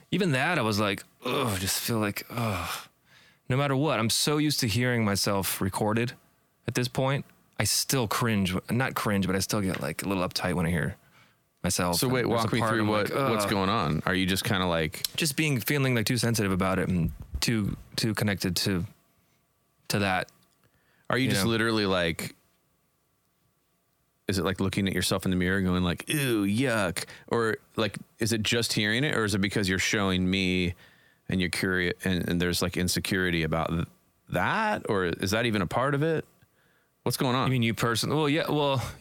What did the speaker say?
even that I was like oh I just feel like oh no matter what i'm so used to hearing myself recorded at this point i still cringe not cringe but i still get like a little uptight when i hear myself so wait walk me through what like, what's going on are you just kind of like just being feeling like too sensitive about it and too too connected to to that are you, you just know? literally like is it like looking at yourself in the mirror going like ooh yuck or like is it just hearing it or is it because you're showing me and you're curious and, and there's like insecurity about that, or is that even a part of it? What's going on? You mean you personally well, yeah, well,